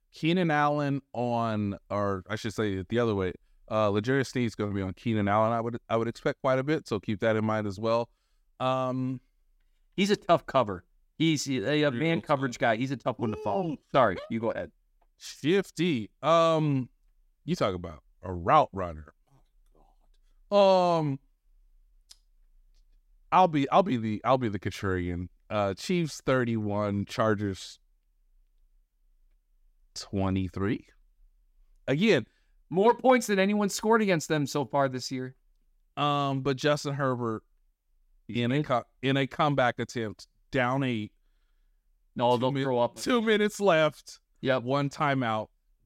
keenan allen on or i should say it the other way uh leger steve's going to be on keenan allen i would i would expect quite a bit so keep that in mind as well um he's a tough cover he's a, a man oops. coverage guy he's a tough one to follow Ooh. sorry you go ahead 50 um you talk about a route runner um i'll be i'll be the i'll be the Keturian. uh chiefs 31 chargers 23. Again, more yeah. points than anyone scored against them so far this year. Um, But Justin Herbert in a, co- in a comeback attempt, down eight. No, don't throw mi- up. Two minutes left. Yep. One timeout.